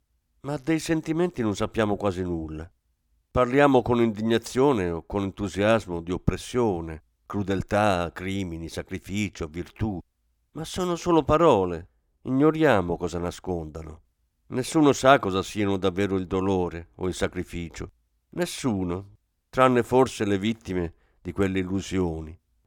ma dei sentimenti non sappiamo quasi nulla. Parliamo con indignazione o con entusiasmo di oppressione, crudeltà, crimini, sacrificio, virtù, ma sono solo parole, ignoriamo cosa nascondano. Nessuno sa cosa siano davvero il dolore o il sacrificio. Nessuno, tranne forse le vittime di quelle illusioni